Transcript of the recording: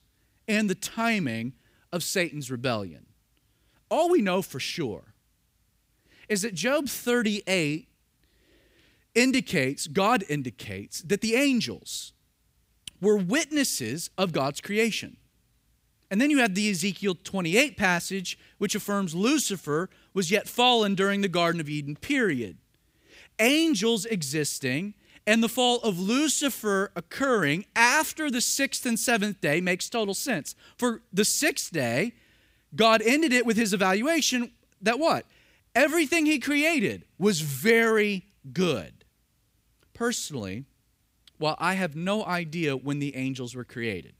and the timing of Satan's rebellion. All we know for sure is that Job 38 indicates, God indicates, that the angels. Were witnesses of God's creation. And then you have the Ezekiel 28 passage, which affirms Lucifer was yet fallen during the Garden of Eden period. Angels existing and the fall of Lucifer occurring after the sixth and seventh day makes total sense. For the sixth day, God ended it with his evaluation that what? Everything he created was very good. Personally, well, I have no idea when the angels were created.